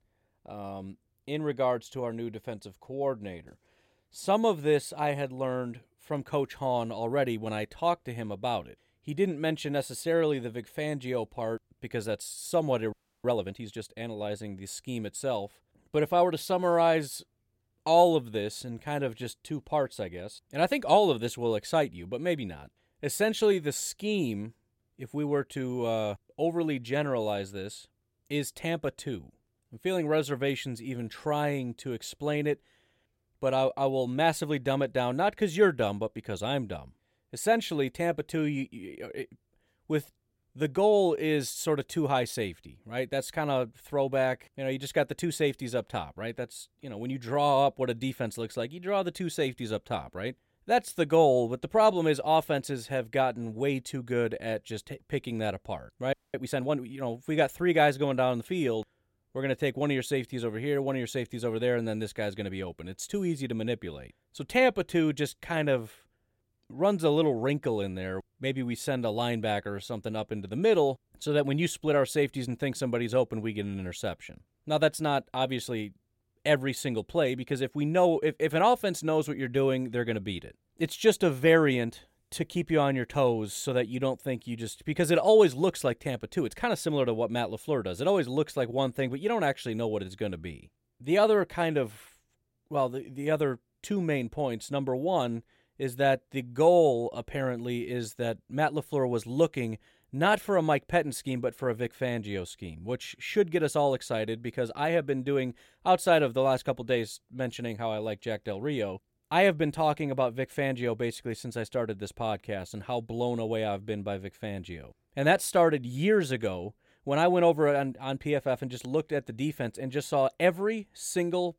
in regards to our new defensive coordinator some of this i had learned from coach hahn already when i talked to him about it he didn't mention necessarily the Vic Fangio part because that's somewhat irrelevant. He's just analyzing the scheme itself. But if I were to summarize all of this in kind of just two parts, I guess, and I think all of this will excite you, but maybe not. Essentially, the scheme, if we were to uh, overly generalize this, is Tampa 2. I'm feeling reservations even trying to explain it, but I, I will massively dumb it down, not because you're dumb, but because I'm dumb essentially tampa 2 you, you, with the goal is sort of too high safety right that's kind of throwback you know you just got the two safeties up top right that's you know when you draw up what a defense looks like you draw the two safeties up top right that's the goal but the problem is offenses have gotten way too good at just t- picking that apart right we send one you know if we got three guys going down in the field we're going to take one of your safeties over here one of your safeties over there and then this guy's going to be open it's too easy to manipulate so tampa 2 just kind of runs a little wrinkle in there. Maybe we send a linebacker or something up into the middle so that when you split our safeties and think somebody's open we get an interception. Now that's not obviously every single play because if we know if, if an offense knows what you're doing, they're gonna beat it. It's just a variant to keep you on your toes so that you don't think you just because it always looks like Tampa Two. It's kinda similar to what Matt LaFleur does. It always looks like one thing, but you don't actually know what it's gonna be. The other kind of well, the the other two main points, number one is that the goal, apparently, is that Matt LaFleur was looking not for a Mike Pettin scheme, but for a Vic Fangio scheme, which should get us all excited, because I have been doing, outside of the last couple of days mentioning how I like Jack Del Rio, I have been talking about Vic Fangio basically since I started this podcast and how blown away I've been by Vic Fangio. And that started years ago when I went over on, on PFF and just looked at the defense and just saw every single